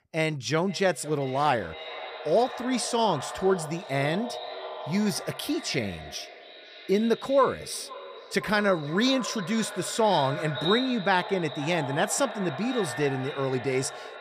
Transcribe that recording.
and Joan Jett's Little Liar. All three songs, towards the end, use a key change in the chorus to kind of reintroduce the song and bring you back in at the end and that's something the beatles did in the early days